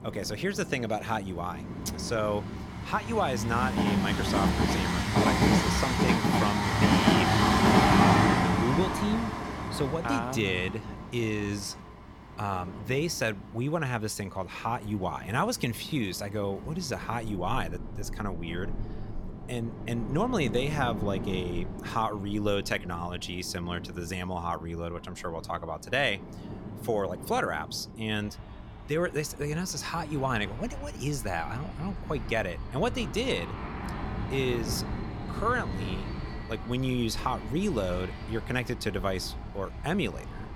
Okay, so here's the thing about hot UI. So, hot UI is not a Microsoft or Xamarin product. This is something from the um, the Google team. So what they uh, did is, um, they said we want to have this thing called Hot UI, and I was confused. I go, what is a Hot UI? That, that's kind of weird. And and normally they have like a hot reload technology similar to the XAML hot reload, which I'm sure we'll talk about today for like Flutter apps. And they were they, they announced this Hot UI, and I go, what what is that? I don't I don't quite get it. And what they did is currently. Like when you use hot reload, you're connected to a device or emulator.